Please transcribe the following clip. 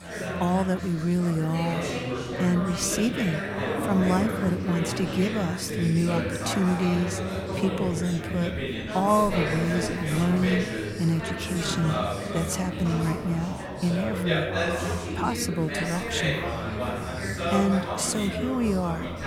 all that we really are, and receiving from life what it wants to give us through new opportunities, people's input, all the ways of learning and education that's happening right now in every possible direction. And so here we are.